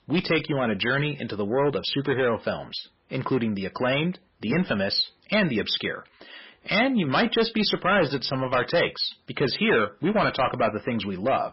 we take you on a journey into the world of superhero films, including the acclaimed, the infamous, and the obscure. And you might just be surprised at some of our takes, because here we want to talk about the things we